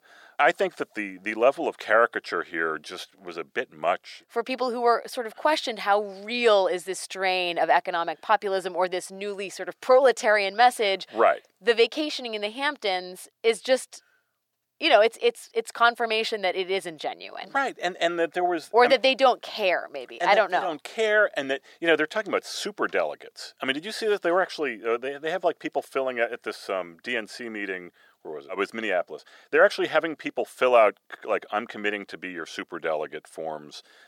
I think that the the level of caricature here just was a bit much for people who were sort of questioned how real is this strain of economic populism or this newly sort of proletarian message right The vacationing in the Hamptons is just you know it's it's it's confirmation that it isn't genuine right and and that there was or I that mean, they don't care maybe and I don't know they don't care and that you know they're talking about super delegates I mean, did you see that they were actually uh, they they have like people filling it at this um d n c meeting. Where was it? it? Was Minneapolis? They're actually having people fill out like "I'm committing to be your super delegate" forms,